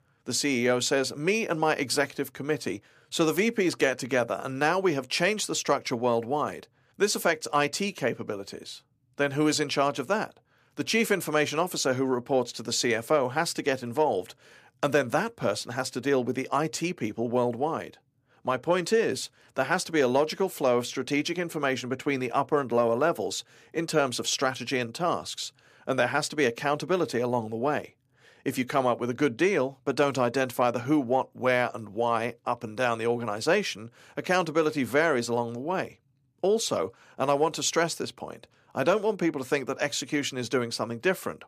The CEO says, Me and my executive committee. So the VPs get together and now we have changed the structure worldwide. This affects IT capabilities. Then who is in charge of that? The chief information officer who reports to the CFO has to get involved, and then that person has to deal with the IT people worldwide. My point is, there has to be a logical flow of strategic information between the upper and lower levels in terms of strategy and tasks, and there has to be accountability along the way. If you come up with a good deal, but don't identify the who, what, where, and why up and down the organization, accountability varies along the way. Also, and I want to stress this point, I don't want people to think that execution is doing something different.